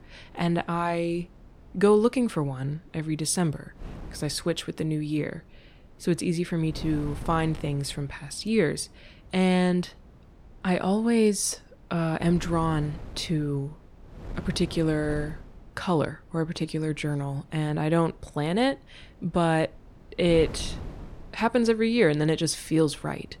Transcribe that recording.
And I go looking for one every December because I switch with the new year. So it's easy for me to find things from past years. And I always uh, am drawn to a particular color or a particular journal, and I don't plan it, but it happens every year and then it just feels right.